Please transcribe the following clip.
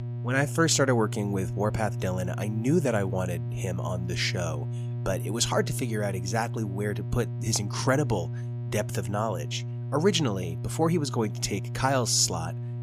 When I first started working with Warpath Dylan, I knew that I wanted him on the show, but it was hard to figure out exactly where to put his incredible depth of knowledge. Originally, before he was going to take Kyle's slot